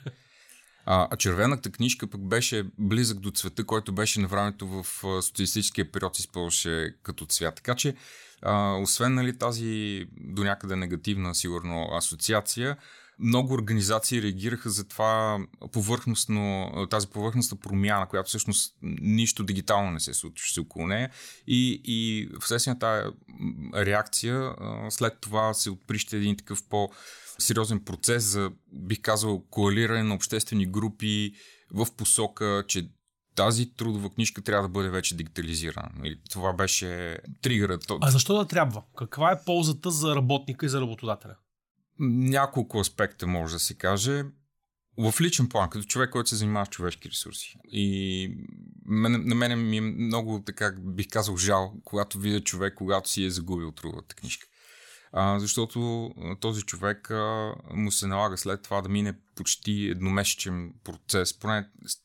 А, а червената книжка пък беше близък до цвета, който беше на времето в социалистическия период, се използваше като цвят. Така че, а, освен нали, тази до някъде негативна, сигурно, асоциация, много организации реагираха за това повърхностно, тази повърхностна промяна, която всъщност нищо дигитално не се случи около нея. И, и всъщност тази реакция след това се отприща един такъв по-сериозен процес за, бих казал, коалиране на обществени групи в посока, че тази трудова книжка трябва да бъде вече дигитализирана. И това беше тригъра. А защо да трябва? Каква е ползата за работника и за работодателя? Няколко аспекта, може да се каже, в личен план, като човек, който се занимава с човешки ресурси. И на мен ми е много така, бих казал, жал, когато видя човек, когато си е загубил другата книжка. А, защото този човек а, му се налага след това да мине почти едномесечен процес, поне